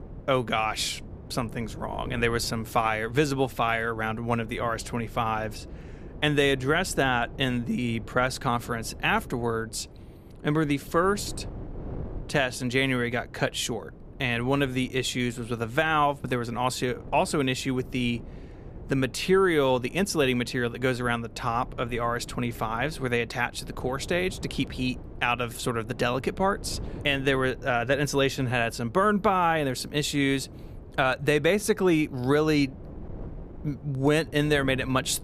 oh gosh, something's wrong. And there was some fire, visible fire around one of the RS 25s. And they addressed that in the press conference afterwards. I remember, the first test in January got cut short. And one of the issues was with a valve, but there was an also, also an issue with the the material, the insulating material that goes around the top of the RS 25s, where they attach to the core stage to keep heat out of sort of the delicate parts. And there were uh, that insulation had some burn by and there's some issues. Uh, they basically really m- went in there, made it much